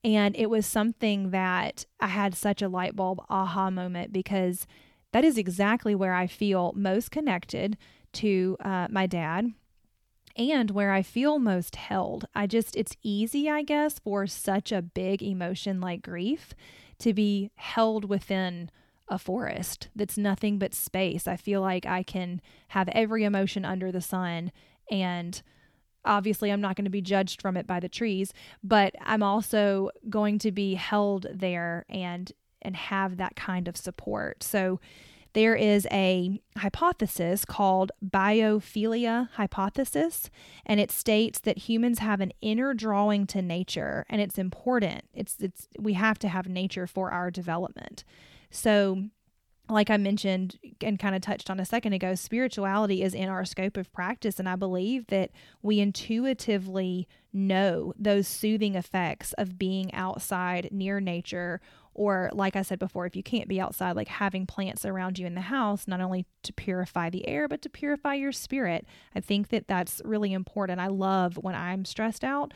And it was something that I had such a light bulb aha moment because that is exactly where I feel most connected to uh, my dad and where I feel most held. I just, it's easy, I guess, for such a big emotion like grief to be held within a forest that's nothing but space. I feel like I can have every emotion under the sun and. Obviously, I'm not going to be judged from it by the trees, but I'm also going to be held there and and have that kind of support. So there is a hypothesis called biophilia hypothesis, and it states that humans have an inner drawing to nature, and it's important. it's it's we have to have nature for our development. So, like I mentioned and kind of touched on a second ago, spirituality is in our scope of practice. And I believe that we intuitively know those soothing effects of being outside near nature. Or, like I said before, if you can't be outside, like having plants around you in the house, not only to purify the air, but to purify your spirit. I think that that's really important. I love when I'm stressed out